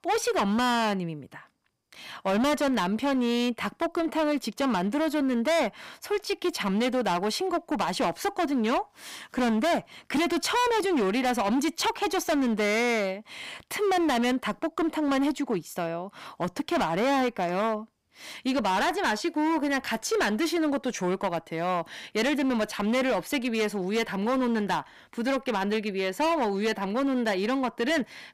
엄마님입니다. 얼마 전 남편이 닭볶음탕을 직접 만들어줬는데, 솔직히 잡내도 나고 싱겁고 맛이 없었거든요? 그런데, 그래도 처음 해준 요리라서 엄지척 해줬었는데, 틈만 나면 닭볶음탕만 해주고 있어요. 어떻게 말해야 할까요? 이거 말하지 마시고 그냥 같이 만드시는 것도 좋을 것 같아요. 예를 들면 뭐 잡내를 없애기 위해서 우유에 담궈놓는다, 부드럽게 만들기 위해서 뭐 우유에 담궈놓는다 이런 것들은